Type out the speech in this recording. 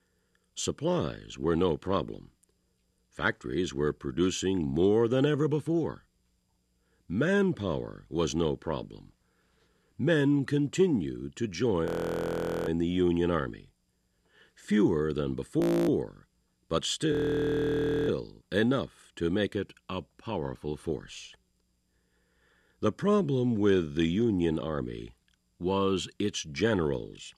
Supplies were no problem. Factories were producing more than ever before. Manpower was no problem. Men continued to join the Union Army. Fewer than before, but still enough to make it a powerful force. The problem with the Union Army was its generals.